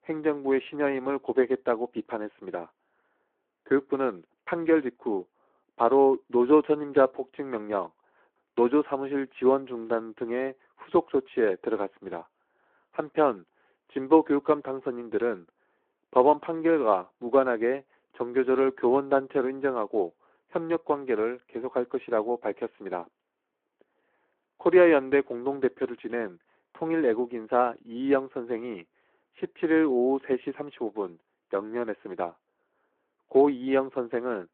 행정부의 신여임을 고백했다고 비판했습니다. 교육부는 판결 직후 바로 노조 전임자 폭증 명령, 노조 사무실 지원 중단 등의 후속 조치에 들어갔습니다. 한편, 진보 교육감 당선인들은 법원 판결과 무관하게 정교조를 교원단체로 인정하고 협력 관계를 계속할 것이라고 밝혔습니다. 코리아 연대 공동대표를 지낸 통일 애국인사 이희영 선생이 17일 오후 3시 35분 영면했습니다. 고 이희영 선생은